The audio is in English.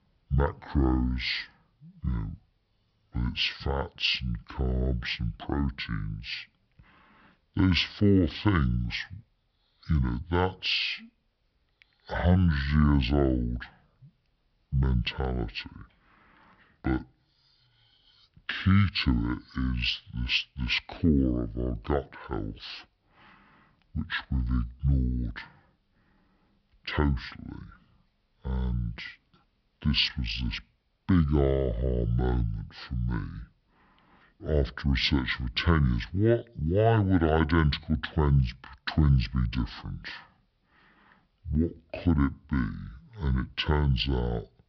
macros you know with it's fats and carbs and proteins those four things you know that's 100 years old mentality key to it is this, this core of our gut health, which we've ignored totally. And this was this big aha moment for me after research for ten years. What, why would identical twins twins be different? What could it be? And it turns out